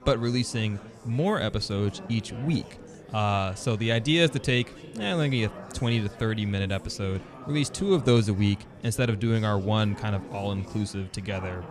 but releasing more episodes each week uh so the idea is to take give eh, a 20 to 30 minute episode, release two of those a week instead of doing our one kind of all inclusive together